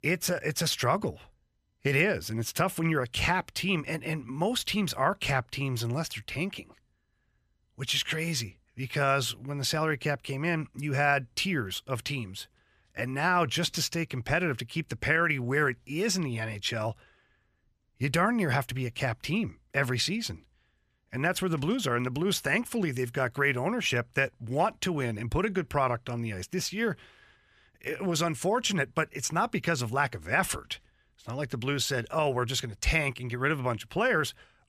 it's a it's a struggle it is and it's tough when you're a cap team and, and most teams are cap teams unless they're tanking which is crazy because when the salary cap came in, you had tiers of teams. And now, just to stay competitive, to keep the parity where it is in the NHL, you darn near have to be a cap team every season. And that's where the Blues are. And the Blues, thankfully, they've got great ownership that want to win and put a good product on the ice. This year, it was unfortunate, but it's not because of lack of effort. It's not like the Blues said, oh, we're just going to tank and get rid of a bunch of players.